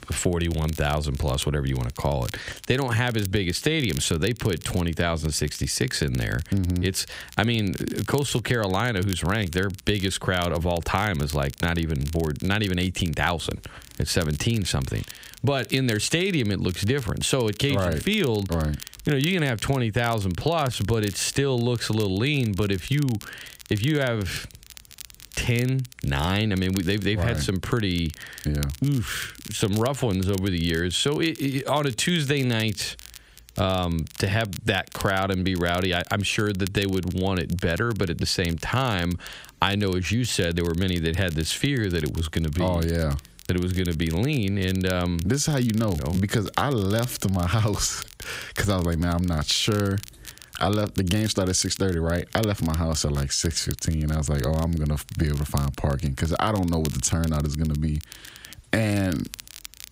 forty-one thousand plus, whatever you want to call it, they don't have as big a stadium. So they put twenty thousand sixty-six in there. Mm-hmm. It's, I mean, Coastal Carolina, who's ranked, their biggest crowd of all time is like not even board, not even eighteen thousand. It's seventeen something, but in their stadium it looks different. So at Cajun right. Field, right. You know, you to have twenty thousand plus, but it still looks a little lean. But if you, if you have ten, nine, I mean, they've they've right. had some pretty, yeah. oof, some rough ones over the years. So it, it, on a Tuesday night, um, to have that crowd and be rowdy, I, I'm sure that they would want it better. But at the same time, I know as you said, there were many that had this fear that it was going to be, oh yeah, that it was going to be lean. And um, this is how you know, you know because I left my house. Cause I was like, man, I'm not sure. I left the game started at 6:30, right? I left my house at like 6:15, and I was like, oh, I'm gonna be able to find parking, cause I don't know what the turnout is gonna be. And